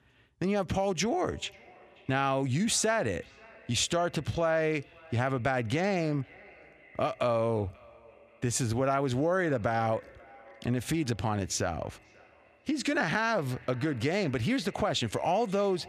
Then you have Paul George. Now you said it. You start to play, you have a bad game. Uh oh, this is what I was worried about. And it feeds upon itself. He's going to have a good game. But here's the question for all those